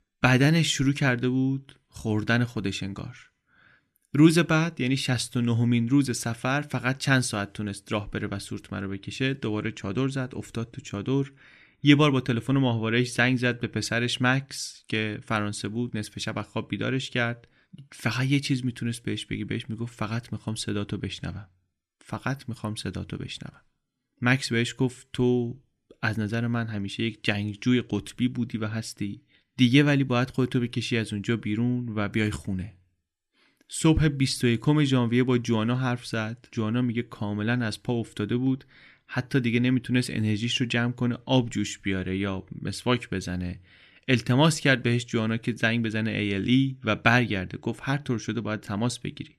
بدنش شروع کرده بود خوردن خودش انگار روز بعد یعنی 69 نهمین روز سفر فقط چند ساعت تونست راه بره و سورت من رو بکشه دوباره چادر زد افتاد تو چادر یه بار با تلفن ماهوارهش زنگ زد به پسرش مکس که فرانسه بود نصف شب خواب بیدارش کرد فقط یه چیز میتونست بهش بگی بهش میگفت فقط میخوام صدا تو بشنوم فقط میخوام صدا تو بشنوم مکس بهش گفت تو از نظر من همیشه یک جنگجوی قطبی بودی و هستی دیگه ولی باید خودتو رو بکشی از اونجا بیرون و بیای خونه صبح 21 ژانویه با جوانا حرف زد جوانا میگه کاملا از پا افتاده بود حتی دیگه نمیتونست انرژیش رو جمع کنه آب جوش بیاره یا مسواک بزنه التماس کرد بهش جوانا که زنگ بزنه ایلی و برگرده گفت هر طور شده باید تماس بگیری